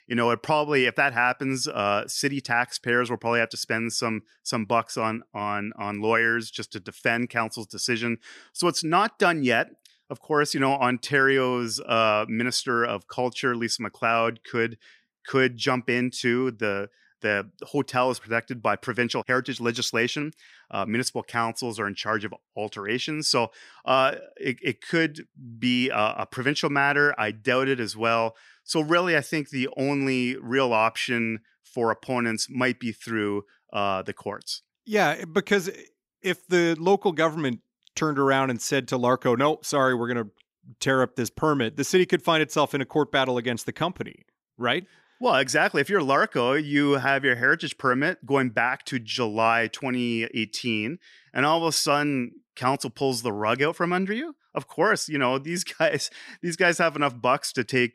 you know it probably if that happens uh city taxpayers will probably have to spend some some bucks on on on lawyers just to defend council's decision so it's not done yet of course you know ontario's uh minister of culture lisa mcleod could could jump into the the hotel is protected by provincial heritage legislation. Uh, municipal councils are in charge of alterations. So uh, it, it could be a, a provincial matter. I doubt it as well. So, really, I think the only real option for opponents might be through uh, the courts. Yeah, because if the local government turned around and said to Larco, no, sorry, we're going to tear up this permit, the city could find itself in a court battle against the company, right? well exactly if you're larco you have your heritage permit going back to july 2018 and all of a sudden council pulls the rug out from under you of course you know these guys these guys have enough bucks to